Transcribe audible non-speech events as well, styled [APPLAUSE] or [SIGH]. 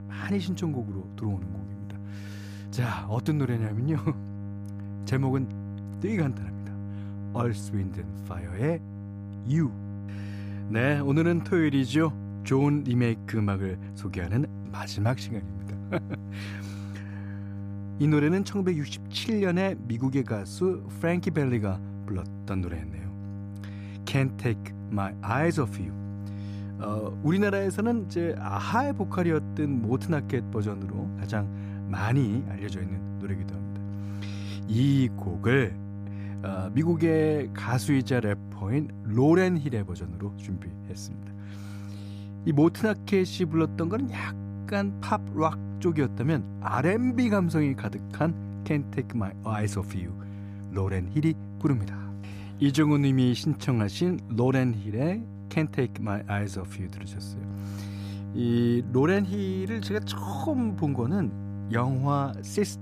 많이 신청곡으로 들어오는 곡입니다 자 어떤 노래냐면요 제목은 뜨이 간단합니다 Earth, w i n Fire의 You 네 오늘은 토요일이죠 좋은 리메이크 음악을 소개하는 마지막 시간입니다 [LAUGHS] 이 노래는 1967년에 미국의 가수 프랭키 밸리가 불렀던 노래였네요 Can't Take My Eyes Off You 어, 우리나라에서는 제 아하의 보컬이었던 모트나켓 버전으로 가장 많이 알려져 있는 노래기도 이 합니다. 이 곡을 어, 미국의 가수이자 래퍼인 로렌 힐의 버전으로 준비했습니다. 이 모트나켓이 불렀던 것은 약간 팝락 쪽이었다면 R&B 감성이 가득한 Can't Take My Eyes Off You 로렌 힐이 부릅니다. 이종훈님이 신청하신 로렌 힐의 Can't take my eyes off you 들으셨어요. 이 로렌 힐을 제가 처음 본 거는 영화